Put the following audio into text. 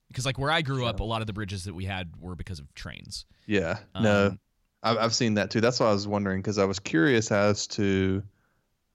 like where i grew yeah. up a lot of the bridges that we had were because of trains yeah no um, I've seen that too that's why I was wondering because I was curious as to